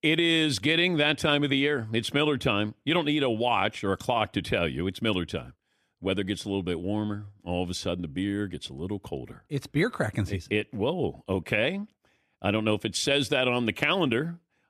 It is getting that time of the year. It's Miller time. You don't need a watch or a clock to tell you. It's Miller time. Weather gets a little bit warmer. All of a sudden, the beer gets a little colder. It's beer cracking season. It, it Whoa, okay. I don't know if it says that on the calendar.